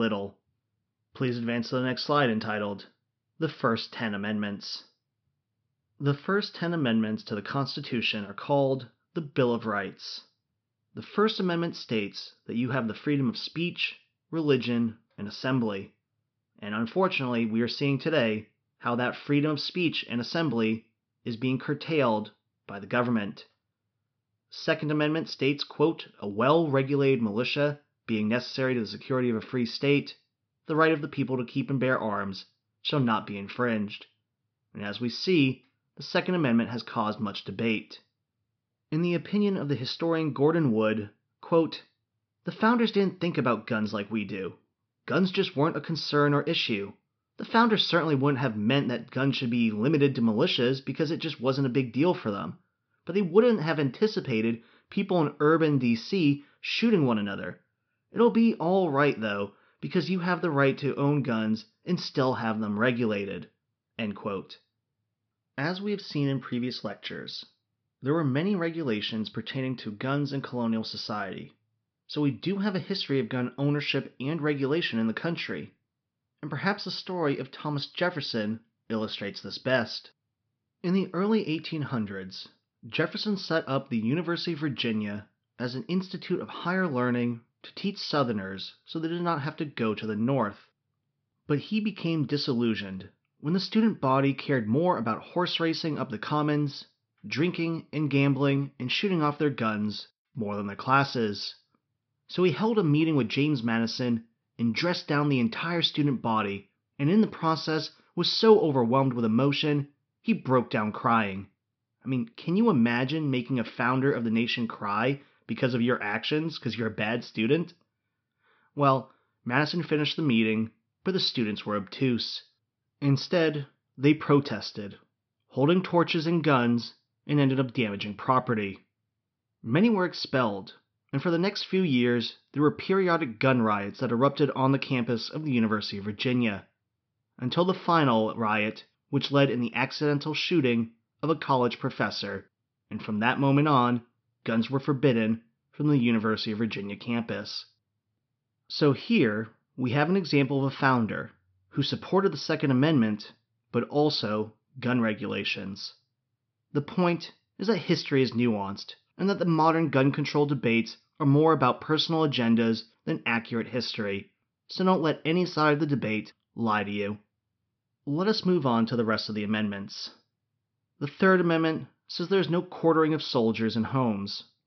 Please advance to the next slide entitled The First 10 Amendments. The first 10 amendments to the constitution are called the bill of rights. The first amendment states that you have the freedom of speech, religion, and assembly. And unfortunately, we are seeing today how that freedom of speech and assembly is being curtailed by the government. Second amendment states, quote, a well regulated militia being necessary to the security of a free state the right of the people to keep and bear arms shall not be infringed and as we see the second amendment has caused much debate in the opinion of the historian gordon wood quote the founders didn't think about guns like we do guns just weren't a concern or issue the founders certainly wouldn't have meant that guns should be limited to militias because it just wasn't a big deal for them but they wouldn't have anticipated people in urban dc shooting one another it'll be all right though because you have the right to own guns and still have them regulated. End quote. As we have seen in previous lectures, there were many regulations pertaining to guns in colonial society, so we do have a history of gun ownership and regulation in the country, and perhaps the story of Thomas Jefferson illustrates this best. In the early 1800s, Jefferson set up the University of Virginia as an institute of higher learning to teach southerners so they did not have to go to the north but he became disillusioned when the student body cared more about horse racing up the commons drinking and gambling and shooting off their guns more than the classes. so he held a meeting with james madison and dressed down the entire student body and in the process was so overwhelmed with emotion he broke down crying i mean can you imagine making a founder of the nation cry. Because of your actions, because you're a bad student? Well, Madison finished the meeting, but the students were obtuse. Instead, they protested, holding torches and guns, and ended up damaging property. Many were expelled, and for the next few years, there were periodic gun riots that erupted on the campus of the University of Virginia, until the final riot, which led in the accidental shooting of a college professor, and from that moment on, Guns were forbidden from the University of Virginia campus. So here we have an example of a founder who supported the Second Amendment but also gun regulations. The point is that history is nuanced and that the modern gun control debates are more about personal agendas than accurate history, so don't let any side of the debate lie to you. Let us move on to the rest of the amendments. The Third Amendment. Says there is no quartering of soldiers in homes,